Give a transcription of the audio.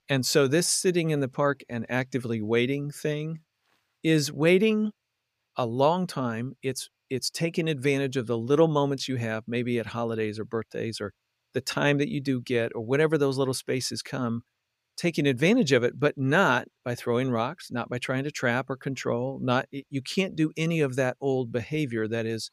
And so this sitting in the park and actively waiting thing is waiting a long time. It's it's taking advantage of the little moments you have, maybe at holidays or birthdays or the time that you do get or whatever those little spaces come, taking advantage of it but not by throwing rocks, not by trying to trap or control, not you can't do any of that old behavior that is